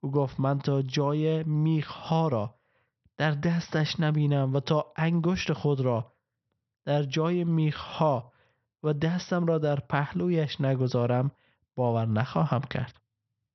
او گفت من تا جای میخ ها را در دستش نبینم و تا انگشت خود را در جای میخها و دستم را در پهلویش نگذارم باور نخواهم کرد